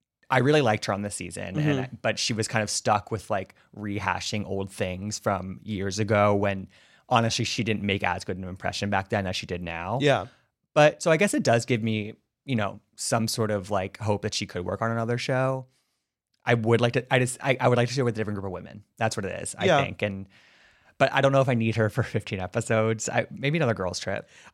I really liked her on this season, and, mm-hmm. but she was kind of stuck with like rehashing old things from years ago when honestly she didn't make as good an impression back then as she did now. Yeah. But so I guess it does give me, you know, some sort of like hope that she could work on another show. I would like to, I just, I, I would like to share with a different group of women. That's what it is, I yeah. think. And, but I don't know if I need her for 15 episodes. I, maybe another girls' trip.